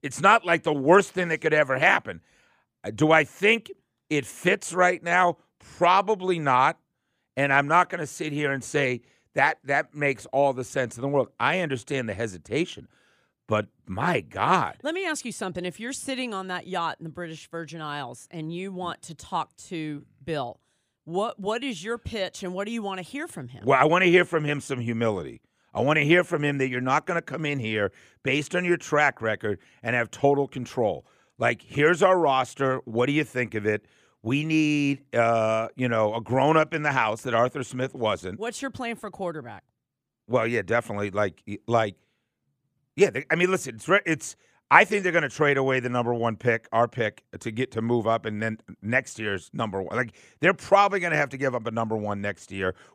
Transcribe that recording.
It's not like the worst thing that could ever happen. Do I think it fits right now? Probably not. And I'm not going to sit here and say, that, that makes all the sense in the world. I understand the hesitation, but my God, let me ask you something if you're sitting on that yacht in the British Virgin Isles and you want to talk to Bill, what what is your pitch and what do you want to hear from him? Well I want to hear from him some humility. I want to hear from him that you're not going to come in here based on your track record and have total control. Like here's our roster, what do you think of it? We need, uh, you know, a grown-up in the house that Arthur Smith wasn't. What's your plan for quarterback? Well, yeah, definitely. Like, like, yeah. They, I mean, listen, it's, it's I think they're going to trade away the number one pick, our pick, to get to move up, and then next year's number one. Like, they're probably going to have to give up a number one next year,